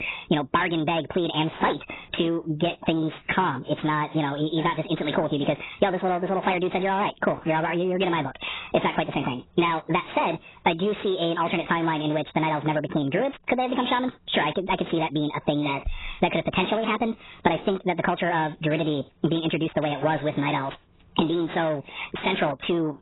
you know, bargain, beg, plead, and fight to get things calm. It's not, you know, he, he's not just instantly cool with you because, yo, this little this little fire dude said you're all right, cool, you're all right. you're good in my book. It's not quite the same thing. Now that said. I do see a, an alternate timeline in which the Night Elves never became druids. Could they have become shamans? Sure, I could I could see that being a thing that that could have potentially happened, but I think that the culture of druidity being introduced the way it was with Night Elves and being so central to